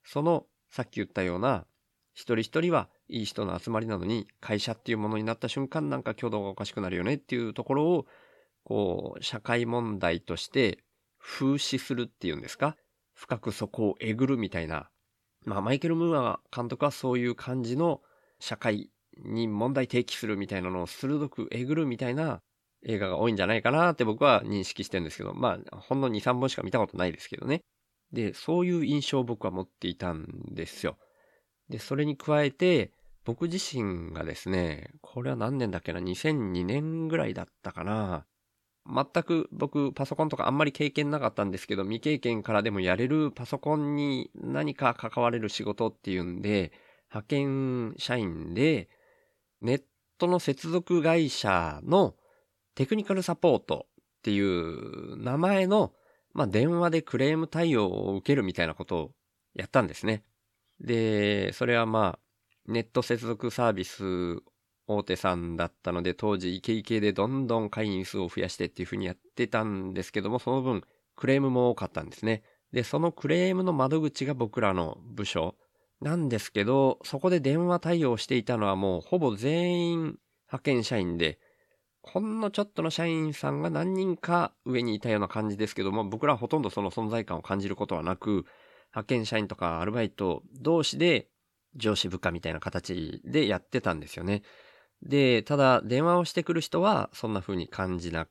その、さっき言ったような、一人一人はいい人の集まりなのに、会社っていうものになった瞬間なんか挙動がおかしくなるよねっていうところを、こう、社会問題として、風刺するっていうんですか深くそこをえぐるみたいな。まあ、マイケル・ムーア監督はそういう感じの社会に問題提起するみたいなのを鋭くえぐるみたいな映画が多いんじゃないかなって僕は認識してるんですけど。まあ、ほんの2、3本しか見たことないですけどね。で、そういう印象を僕は持っていたんですよ。で、それに加えて、僕自身がですね、これは何年だっけな ?2002 年ぐらいだったかな全く僕パソコンとかあんまり経験なかったんですけど未経験からでもやれるパソコンに何か関われる仕事っていうんで派遣社員でネットの接続会社のテクニカルサポートっていう名前の、まあ、電話でクレーム対応を受けるみたいなことをやったんですねで、それはまあネット接続サービス大手さんだったので、当時イケイケでどんどん会員数を増やしてっていう風にやってたんですけども、その分クレームも多かったんですね。で、そのクレームの窓口が僕らの部署なんですけど、そこで電話対応していたのはもうほぼ全員派遣社員で、ほんのちょっとの社員さんが何人か上にいたような感じですけども、僕らはほとんどその存在感を感じることはなく、派遣社員とかアルバイト同士で上司部下みたいな形でやってたんですよね。で、ただ電話をしてくる人はそんな風に感じな